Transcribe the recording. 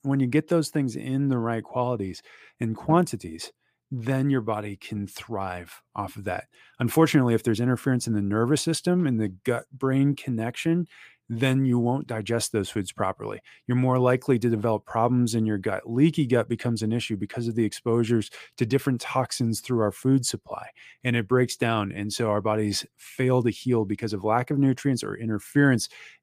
when you get those things in the right qualities and quantities, then your body can thrive off of that. Unfortunately, if there's interference in the nervous system and the gut brain connection, then you won't digest those foods properly. You're more likely to develop problems in your gut. Leaky gut becomes an issue because of the exposures to different toxins through our food supply and it breaks down. And so our bodies fail to heal because of lack of nutrients or interference